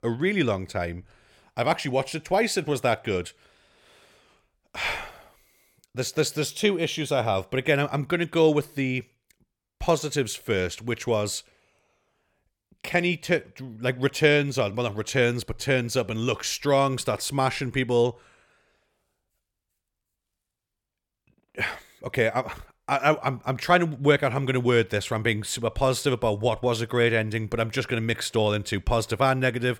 a really long time i've actually watched it twice it was that good this there's, there's, there's two issues i have but again i'm going to go with the Positives first, which was Kenny t- like returns or well not returns, but turns up and looks strong, starts smashing people. okay, I I'm I'm trying to work out how I'm going to word this. Where I'm being super positive about what was a great ending, but I'm just going to mix it all into positive and negative.